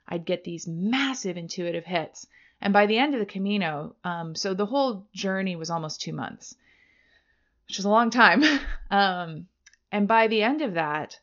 I'd get these massive intuitive hits. And by the end of the Camino, um, so the whole journey was almost two months, which is a long time. um, and by the end of that,